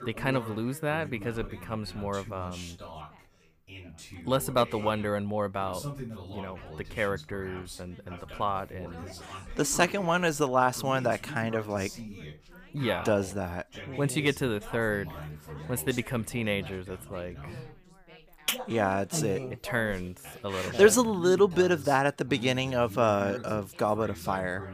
they kind of lose that because it becomes more of um less about the wonder and more about you know, the characters and, and the plot and the second one is the last one that kind of like Yeah does that. Mm-hmm. Once you get to the third, once they become teenagers, it's like Yeah, it's mm-hmm. it. it turns a little yeah. bit. There's a little bit of that at the beginning of uh of Goblet of Fire.